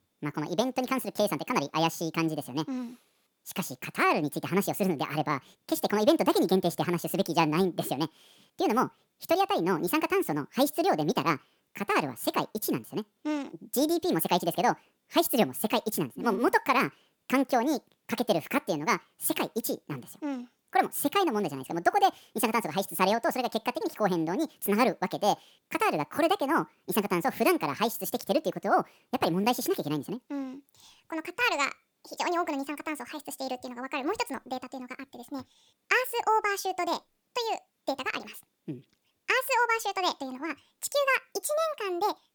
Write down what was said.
まあこのイベントに関する計算ってかなり怪しい感じですよね、うん、しかしカタールについて話をするのであれば決してこのイベントだけに限定して話すべきじゃないんですよねって いうのも一人当たりの二酸化炭素の排出量で見たらカタールは世界一なんですよね、うん、GDP も世界一ですけど排出量も世界一なんですね、うん。もう元から環境に欠けてる負荷っていうのが世界一なんですよ。うん、これも世界の問題じゃないですか。もうどこで二酸化炭素が排出されようとそれが結果的に気候変動につながるわけでカタールがこれだけの二酸化炭素を普段から排出してきてるっていうことをやっぱり問題視しなきゃいけないんですよね、うん、このカタールが非常に多くの二酸化炭素を排出しているっていうのが分かるもう一つのデータというのがあってですね、うん、アースオーバーシュートデーというデータがあります、うん、アースオーバーシュートデーというのは地球が一年間で